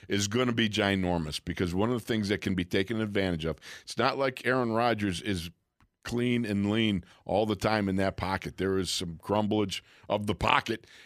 is gonna be ginormous because one of the things that can be taken advantage of, it's not like Aaron Rodgers is Clean and lean all the time in that pocket, there is some crumblage of the pocket,